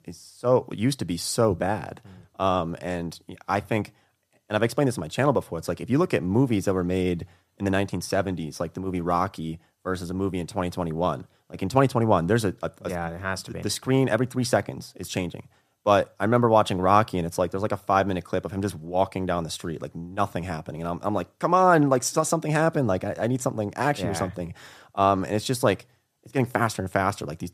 is so used to be so bad, mm. um, and I think, and I've explained this on my channel before. It's like if you look at movies that were made in the 1970s, like the movie Rocky, versus a movie in 2021. Like in 2021, there's a, a yeah, it has to the be the screen every three seconds is changing. But I remember watching Rocky, and it's like there's like a five minute clip of him just walking down the street, like nothing happening, and I'm, I'm like, come on, like something happened, like I, I need something action yeah. or something, um, and it's just like. It's getting faster and faster. Like these